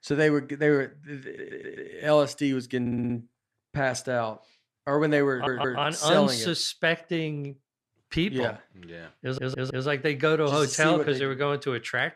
So they were they were LSD was getting passed out, or when they were on selling unsuspecting it. people. Yeah. yeah, It was like they would go to Just a hotel because they, they were going to a